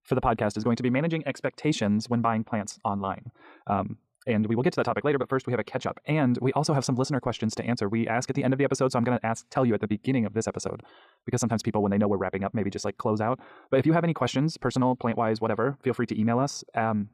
for the podcast is going to be managing expectations when buying plants online. Um, and we will get to that topic later, but first we have a catch up and we also have some listener questions to answer. We ask at the end of the episode, so I'm going to ask, tell you at the beginning of this episode, because sometimes people, when they know we're wrapping up, maybe just like close out. But if you have any questions, personal, plant wise, whatever, feel free to email us. Um,